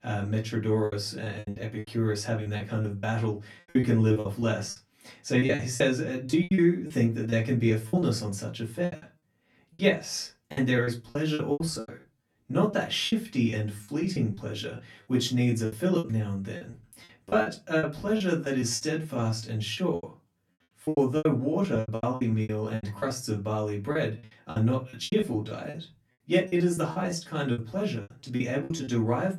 uh, metrodorus and epicurus having that kind of battle who can live off less so yeah he says uh, do you think that there can be a fullness on such a fair yes and there is pleasure also not that shifty and fleeting pleasure which needs a fillip now and then but a pleasure that is steadfast and sure for though water, barley meal, and crusts of barley bread are not a cheerful diet, yet it is the highest kind of pleasure to be able to derive